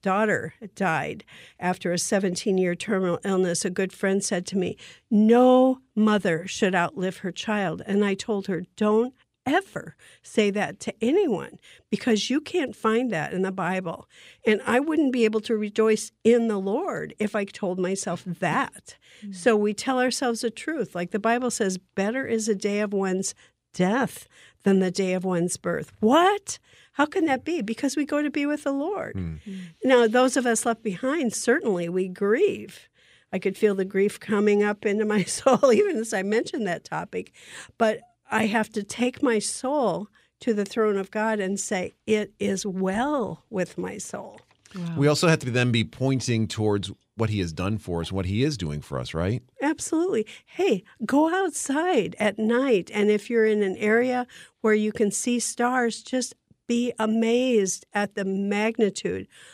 daughter died after a 17 year terminal illness, a good friend said to me, No mother should outlive her child. And I told her, Don't ever say that to anyone because you can't find that in the Bible. And I wouldn't be able to rejoice in the Lord if I told myself that. Mm-hmm. So we tell ourselves the truth. Like the Bible says, Better is a day of one's Death than the day of one's birth. What? How can that be? Because we go to be with the Lord. Mm-hmm. Now, those of us left behind, certainly we grieve. I could feel the grief coming up into my soul, even as I mentioned that topic. But I have to take my soul to the throne of God and say, It is well with my soul. Wow. We also have to then be pointing towards. What he has done for us, what he is doing for us, right? Absolutely. Hey, go outside at night. And if you're in an area where you can see stars, just be amazed at the magnitude